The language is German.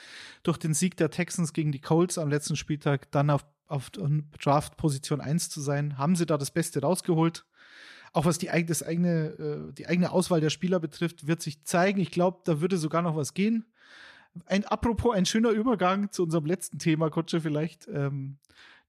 durch den Sieg der Texans gegen die Colts am letzten Spieltag, dann auf, auf Draft-Position 1 zu sein. Haben sie da das Beste rausgeholt? Auch was die, das eigene, die eigene Auswahl der Spieler betrifft, wird sich zeigen. Ich glaube, da würde sogar noch was gehen. Ein apropos ein schöner Übergang zu unserem letzten Thema Kutsche vielleicht ähm,